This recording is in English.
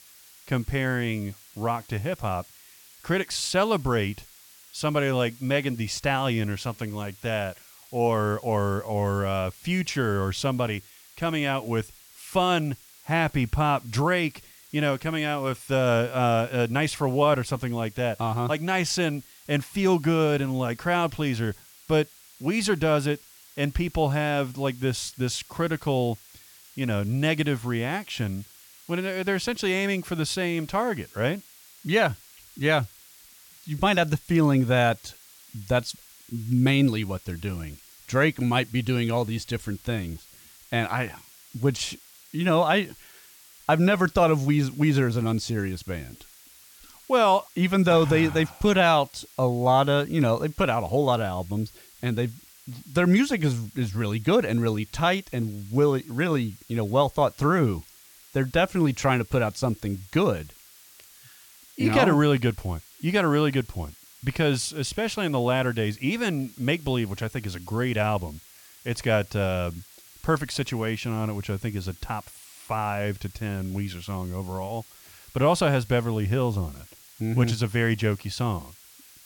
comparing rock to hip hop. Critics celebrate somebody like Megan the Stallion or something like that. Or, or, or uh, future, or somebody coming out with fun, happy pop. Drake, you know, coming out with uh, uh, uh, nice for what or something like that. Uh-huh. Like nice and, and feel good and like crowd pleaser. But Weezer does it, and people have like this, this critical, you know, negative reaction when they're essentially aiming for the same target, right? Yeah. Yeah. You might have the feeling that that's mainly what they're doing. Drake might be doing all these different things, and I, which you know, I, I've never thought of Weez- Weezer as an unserious band. Well, even though they have put out a lot of, you know, they've put out a whole lot of albums, and they've their music is is really good and really tight and really really you know well thought through. They're definitely trying to put out something good. You, you know, got a really good point. You got a really good point. Because especially in the latter days, even Make Believe, which I think is a great album, it's got uh, Perfect Situation on it, which I think is a top five to ten Weezer song overall. But it also has Beverly Hills on it, mm-hmm. which is a very jokey song.